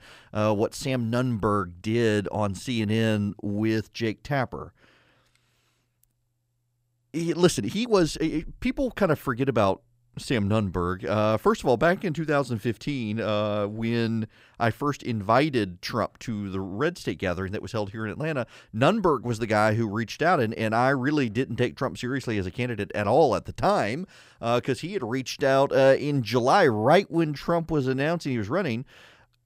what Sam Nunberg did on CNN with Jake Tapper. He, listen, he was, he, people kind of forget about. Sam Nunberg. Uh, first of all, back in 2015, uh, when I first invited Trump to the red state gathering that was held here in Atlanta, Nunberg was the guy who reached out, and and I really didn't take Trump seriously as a candidate at all at the time, because uh, he had reached out uh, in July, right when Trump was announcing he was running.